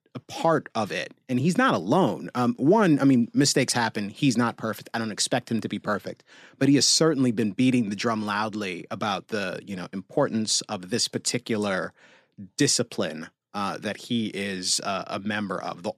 A part of it, and he's not alone. Um, one, I mean, mistakes happen. He's not perfect. I don't expect him to be perfect, but he has certainly been beating the drum loudly about the, you know, importance of this particular discipline uh, that he is uh, a member of, the